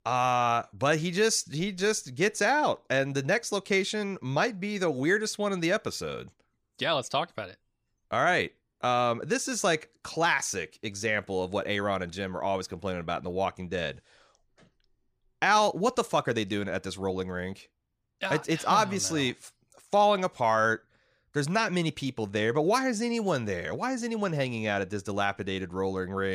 Uh, but he just he just gets out, and the next location might be the weirdest one in the episode. Yeah, let's talk about it. All right, um, this is like classic example of what Aaron and Jim are always complaining about in The Walking Dead. Al, what the fuck are they doing at this rolling rink? God, it's it's obviously f- falling apart. There's not many people there, but why is anyone there? Why is anyone hanging out at this dilapidated rolling